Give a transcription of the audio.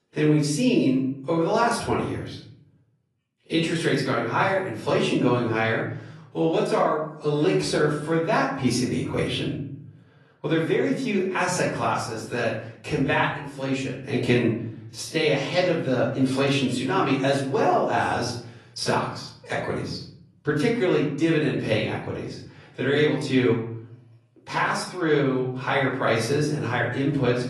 than we've seen over the last 20 years. Interest rates going higher, inflation going higher. Well, what's our elixir for that piece of the equation? Well, there are very few asset classes that combat inflation and can. Stay ahead of the inflation tsunami, as well as stocks, equities, particularly dividend paying equities that are able to pass through higher prices and higher inputs